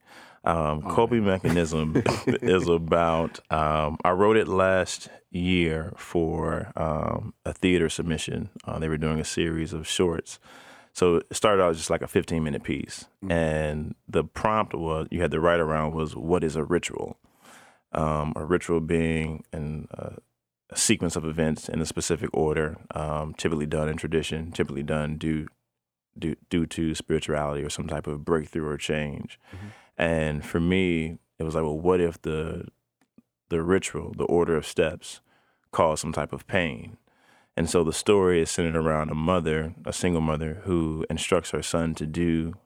Um, oh, Copy yeah. Mechanism is about, um, I wrote it last year for um, a theater submission. Uh, they were doing a series of shorts. So it started out as just like a 15 minute piece. Mm-hmm. And the prompt was, you had to write around was, what is a ritual? Um, a ritual being in a, a sequence of events in a specific order, um, typically done in tradition, typically done due, due, due to spirituality or some type of breakthrough or change. Mm-hmm. And for me, it was like, well, what if the, the ritual, the order of steps caused some type of pain? And so the story is centered around a mother, a single mother, who instructs her son to do